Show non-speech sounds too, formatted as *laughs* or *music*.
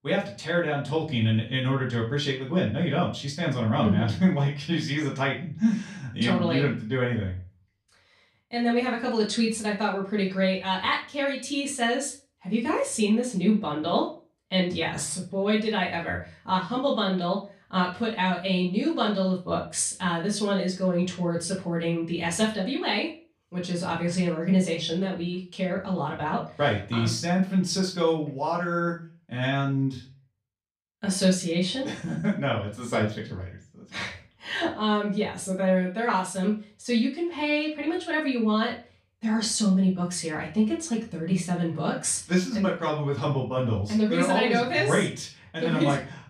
we have to tear down Tolkien in, in order to appreciate Le Guin. No, you don't. She stands on her own, mm-hmm. man. *laughs* like she's a Titan. You, totally. You don't do anything. And then we have a couple of tweets that I thought were pretty great. Uh, at Carrie T says, Have you guys seen this new bundle? And yes, boy, did I ever. A humble Bundle uh, put out a new bundle of books. Uh, this one is going towards supporting the SFWA which is obviously an organization that we care a lot about right the um, san francisco water and association *laughs* no it's the science fiction writers so *laughs* um, yeah so they're, they're awesome so you can pay pretty much whatever you want there are so many books here i think it's like 37 books this is and, my problem with humble bundles and the reason i know this great and the then reason, i'm like